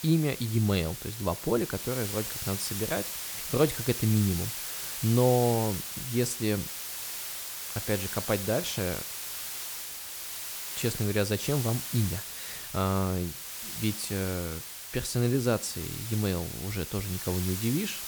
имя и e-mail то есть два поля которые вроде как надо собирать вроде как это минимум но если опять же копать дальше Честно говоря, зачем вам имя? Ведь персонализации e-mail уже тоже никого не